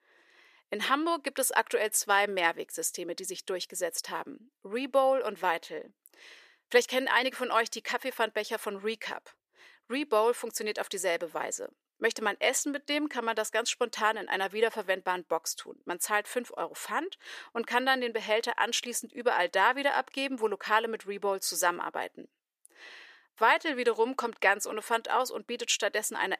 In Hamburg gibt es aktuell zwei Mehrwegsysteme, die sich durchgesetzt haben. Rebowl und Vital. Vielleicht kennen einige von euch die Kaffeefandbecher von ReCup. Rebowl funktioniert auf dieselbe Weise. Möchte man essen mit dem, kann man das ganz spontan in einer wiederverwendbaren Box tun. Man zahlt 5 Euro Pfand und kann dann den Behälter anschließend überall da wieder abgeben, wo Lokale mit Rebowl zusammenarbeiten. Weitel wiederum kommt ganz ohne Pfand aus und bietet stattdessen eine